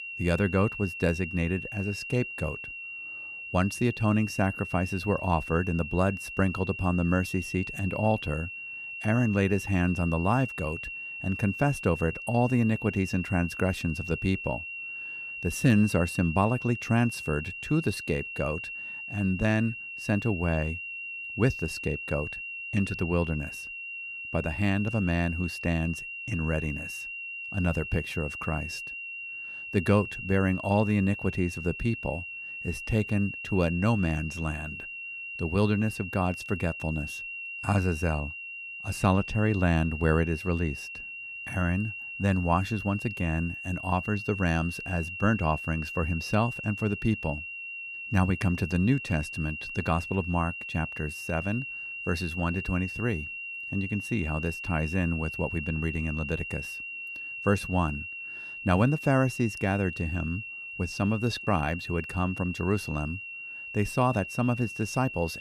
The other goat was designated as a scapegoat. Once the atoning sacrifices were offered and the blood sprinkled upon the mercy seat and altar, Aaron laid his hands on the live goat, and confessed over it all the iniquities and transgressions of the people. The sins are symbolically transferred to the scapegoat, and then sent away with the scapegoat into the wilderness, by the hand of a man who stands "in readiness." Another picture of Christ. The goat, bearing all the iniquities of the people, is taken to a No Man's Land, the wilderness of God's forgetfulness. Azazel. A solitary land where it is released. Aaron then washes once again and offers the rams as burnt offerings for himself and for the people. Now we come to the New Testament, the Gospel of Mark, chapter 7, verses 1 to 23, and you can see how this ties in with what we've been reading in Leviticus. Verse 1 Now when the Pharisees gathered to him with some of the scribes who had come from Jerusalem, they saw that some of his disciples